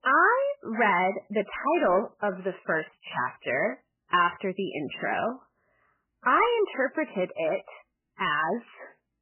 i read the title of the first chapter after the intro i interpreted it as.